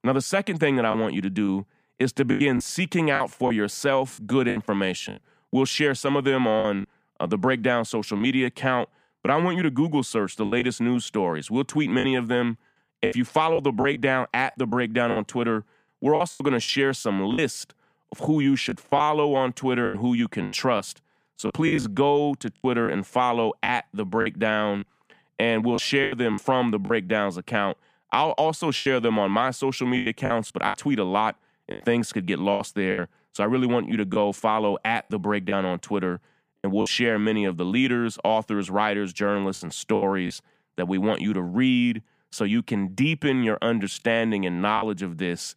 Now, the second thing that I want you to do is to begin seeking out for yourself good information. We'll share some of them on. Uh, the breakdown social media account but i want you to google search the latest news stories we'll tweet many of them if you follow the breakdown at the breakdown on twitter we're also going to share some list of who you should follow on twitter and who you can trust so please go to twitter and follow at the breakdown and we'll share them from the breakdowns account i'll also share them on my social media accounts but i tweet a lot and things could get lost there so i really want you to go follow at the breakdown on twitter and we'll share many of the leaders, authors, writers, journalists, and stories that we want you to read so you can deepen your understanding and knowledge of this